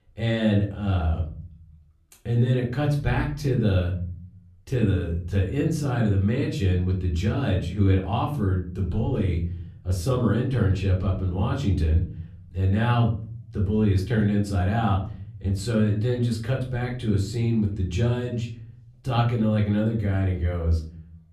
And uh, and then it cuts back to the to the to inside of the mansion with the judge who had offered the bully a summer internship up in Washington, and now the bully is turned inside out. And so it then just cuts back to a scene with the judge talking to like another guy, and he goes,